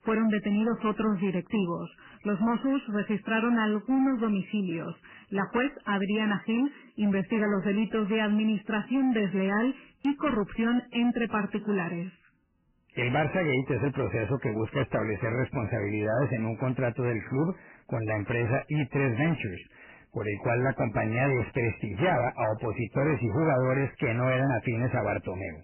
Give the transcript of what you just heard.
fueron detenidos otros directivos. Los Mossos registraron algunos domicilios. La juez Adriana Gil investiga los delitos de administración desleal y corrupción entre particulares. El Barça Gate es el proceso que busca establecer responsabilidades en un contrato del club con la empresa I3 Ventures, por el cual la compañía desprestigiaba a opositores y jugadores que no eran afines a Bartomeu.